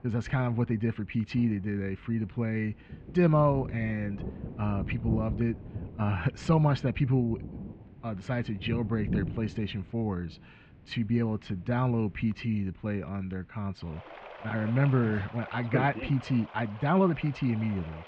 that's kind of what they did for PT. They did a free to play demo and uh, people loved it uh, so much that people uh, decided to jailbreak their PlayStation 4s to be able to download PT to play on their console. And I remember when I that's got PT, I downloaded PT immediately